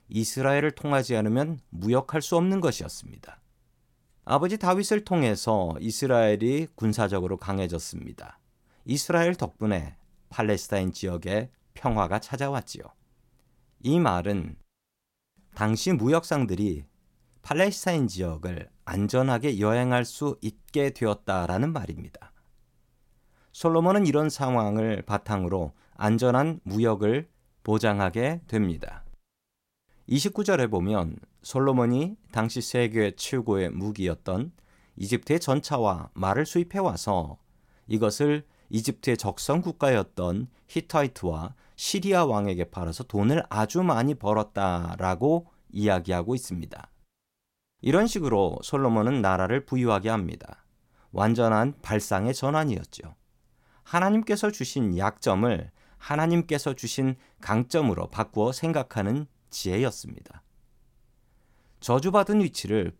이스라엘을 통하지 않으면 무역할 수 없는 것이었습니다. 아버지 다윗을 통해서 이스라엘이 군사적으로 강해졌습니다. 이스라엘 덕분에 팔레스타인 지역에 평화가 찾아왔지요. 이 말은 당시 무역상들이 팔레스타인 지역을 안전하게 여행할 수 있게 되었다 라는 말입니다. 솔로몬은 이런 상황을 바탕으로 안전한 무역을 보장하게 됩니다. 29절에 보면 솔로몬이 당시 세계 최고의 무기였던 이집트의 전차와 말을 수입해 와서 이것을 이집트의 적성 국가였던 히타이트와 시리아 왕에게 팔아서 돈을 아주 많이 벌었다 라고 이야기하고 있습니다. 이런 식으로 솔로몬은 나라를 부유하게 합니다. 완전한 발상의 전환이었죠. 하나님께서 주신 약점을 하나님께서 주신 강점으로 바꾸어 생각하는 지혜였습니다. 저주받은 위치를